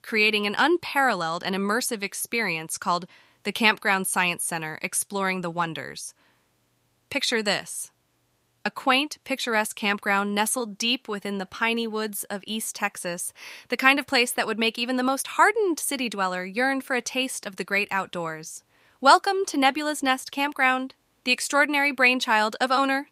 creating an unparalleled and immersive experience called the Campground Science Center Exploring the Wonders. Picture this. A quaint, picturesque campground nestled deep within the piney woods of East Texas, the kind of place that would make even the most hardened city dweller yearn for a taste of the great outdoors. Welcome to Nebula's Nest Campground, the extraordinary brainchild of owner